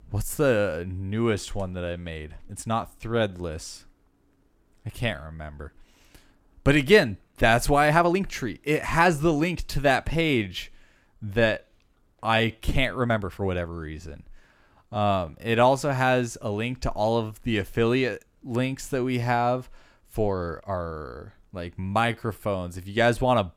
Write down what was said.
what's the newest one that i made it's not threadless i can't remember but again that's why i have a link tree it has the link to that page that i can't remember for whatever reason um, it also has a link to all of the affiliate links that we have for our like microphones if you guys want to